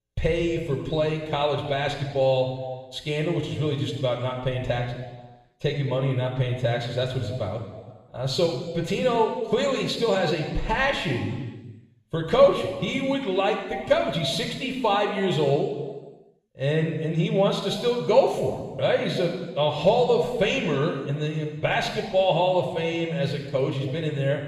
pay for play college basketball scandal which is really just about not paying taxes taking money and not paying taxes that's what it's about uh, so patino clearly still has a passion for coaching he would like to coach he's 65 years old and and he wants to still go for it, right he's a, a hall of famer in the basketball hall of fame as a coach he's been in there